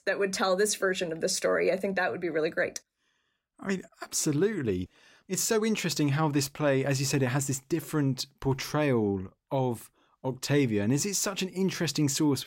that would tell this version of the story. I think that would be really great. I mean, absolutely. It's so interesting how this play, as you said, it has this different portrayal of Octavia. And is it such an interesting source